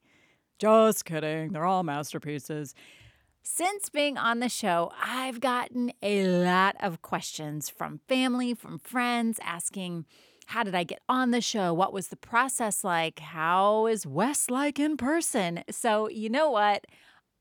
Just kidding. They're all masterpieces. Since being on the show, I've gotten a lot of questions from family, from friends asking, How did I get on the show? What was the process like? How is Wes like in person? So, you know what?